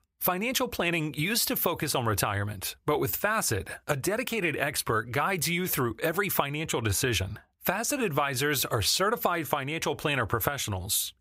Financial planning used to focus on retirement, but with Facet, a dedicated expert guides you through every financial decision. Facet advisors are certified financial planner professionals